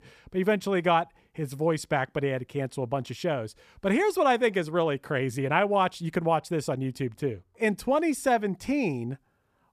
but eventually got his voice back, but he had to cancel a bunch of shows. But here's what I think is really crazy. And I watched, you can watch this on YouTube too. In 2017,